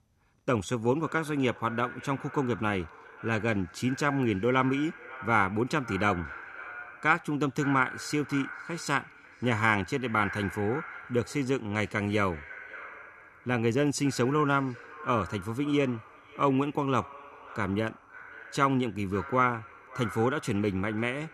Tổng số vốn của các doanh nghiệp hoạt động trong khu công nghiệp này là gần 900.000 đô la Mỹ và 400 tỷ đồng. Các trung tâm thương mại, siêu thị, khách sạn, nhà hàng trên địa bàn thành phố được xây dựng ngày càng nhiều. Là người dân sinh sống lâu năm ở thành phố Vĩnh Yên, ông Nguyễn Quang Lộc cảm nhận trong những kỳ vừa qua, thành phố đã chuyển mình mạnh mẽ